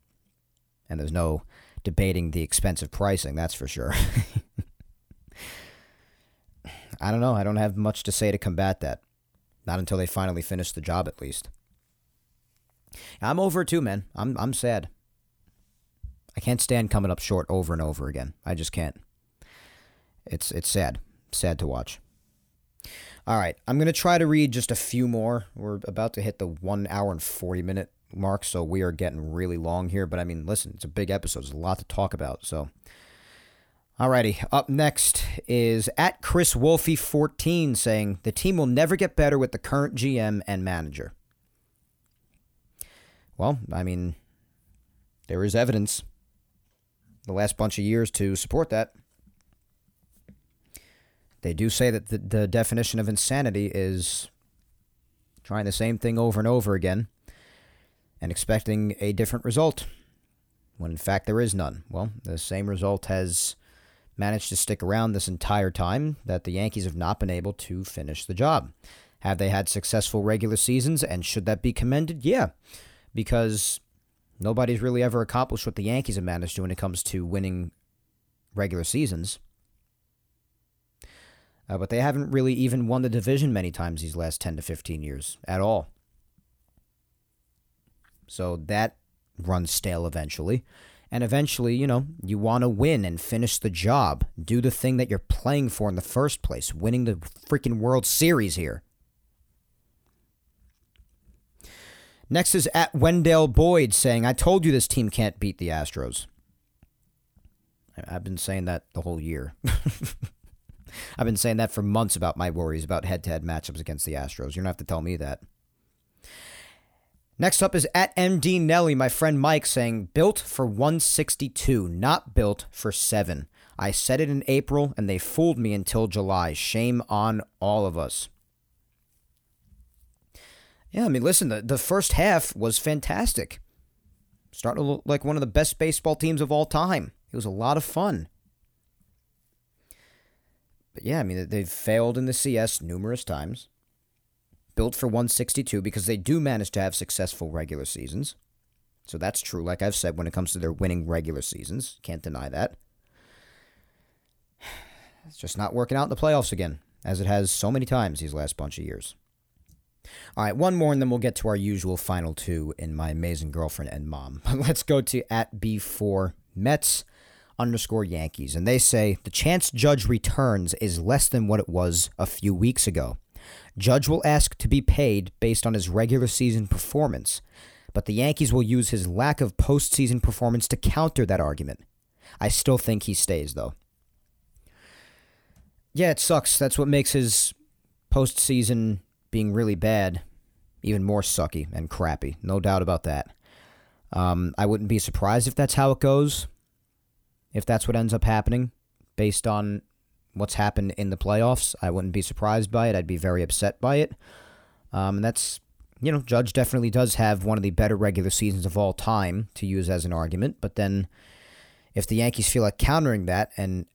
And there's no debating the expensive pricing, that's for sure. I don't know. I don't have much to say to combat that. Not until they finally finish the job, at least i'm over it too man I'm, I'm sad i can't stand coming up short over and over again i just can't it's, it's sad sad to watch all right i'm going to try to read just a few more we're about to hit the one hour and 40 minute mark so we are getting really long here but i mean listen it's a big episode there's a lot to talk about so all righty up next is at chris wolfie 14 saying the team will never get better with the current gm and manager well, I mean there is evidence the last bunch of years to support that. They do say that the, the definition of insanity is trying the same thing over and over again and expecting a different result when in fact there is none. Well, the same result has managed to stick around this entire time that the Yankees have not been able to finish the job. Have they had successful regular seasons and should that be commended? Yeah. Because nobody's really ever accomplished what the Yankees have managed to when it comes to winning regular seasons. Uh, but they haven't really even won the division many times these last 10 to 15 years at all. So that runs stale eventually. And eventually, you know, you want to win and finish the job, do the thing that you're playing for in the first place, winning the freaking World Series here. Next is at Wendell Boyd saying, I told you this team can't beat the Astros. I've been saying that the whole year. I've been saying that for months about my worries about head to head matchups against the Astros. You don't have to tell me that. Next up is at MD Nelly, my friend Mike, saying, Built for 162, not built for seven. I said it in April and they fooled me until July. Shame on all of us. Yeah, I mean, listen, the, the first half was fantastic. Started to look like one of the best baseball teams of all time. It was a lot of fun. But yeah, I mean, they've failed in the CS numerous times. Built for 162 because they do manage to have successful regular seasons. So that's true, like I've said when it comes to their winning regular seasons, can't deny that. It's just not working out in the playoffs again, as it has so many times these last bunch of years. All right, one more, and then we'll get to our usual final two in my amazing girlfriend and mom. But let's go to at B four Mets underscore Yankees, and they say the chance Judge returns is less than what it was a few weeks ago. Judge will ask to be paid based on his regular season performance, but the Yankees will use his lack of postseason performance to counter that argument. I still think he stays, though. Yeah, it sucks. That's what makes his postseason being really bad even more sucky and crappy no doubt about that um, i wouldn't be surprised if that's how it goes if that's what ends up happening based on what's happened in the playoffs i wouldn't be surprised by it i'd be very upset by it um, and that's you know judge definitely does have one of the better regular seasons of all time to use as an argument but then if the yankees feel like countering that and